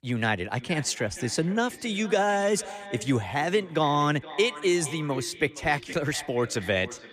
United. I can't stress this enough to you guys. If you haven't gone, it is the most spectacular sports event